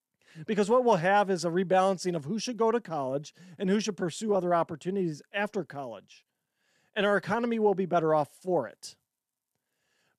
because what we'll have is a rebalancing of who should go to college and who should pursue other opportunities after college. And our economy will be better off for it.